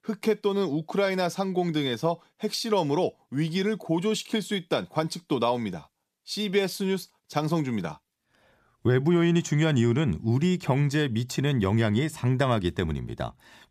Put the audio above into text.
흑해 또는 우크라이나 상공 등에서 핵실험으로 위기를 고조시킬 수 있다는 관측도 나옵니다. CBS 뉴스 장성주입니다. 외부 요인이 중요한 이유는 우리 경제에 미치는 영향이 상당하기 때문입니다.